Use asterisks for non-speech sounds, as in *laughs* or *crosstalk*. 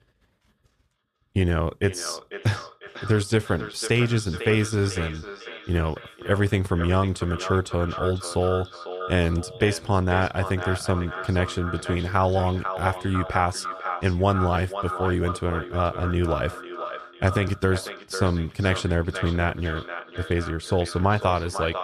you know it's *laughs* there's different stages and phases and you know everything from young to mature to an old soul and based upon that i think there's some connection between how long after you pass in one life before you into a, a new life i think there's some connection there between that and your the phase of your soul so my thought is like